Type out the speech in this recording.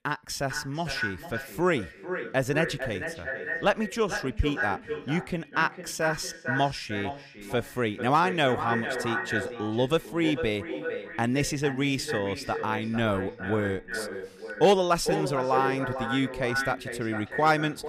access Moshi for free as an educator? Let me just repeat that. You can access Moshi for free. Now, I know how much teachers love a freebie, and this is a resource that I know works. All the lessons are aligned with the UK statutory requirements